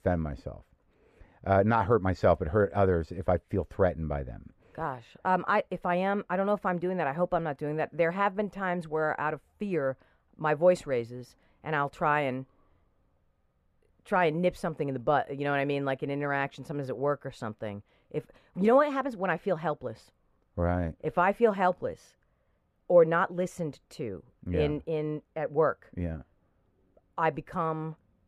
myself, uh, not hurt myself, but hurt others if I feel threatened by them. Gosh, um, I if I am, I don't know if I'm doing that. I hope I'm not doing that. There have been times where, out of fear, my voice raises and I'll try and try and nip something in the butt. You know what I mean? Like an interaction sometimes at work or something. If you know what happens when I feel helpless, right? If I feel helpless or not listened to yeah. in in at work, yeah, I become.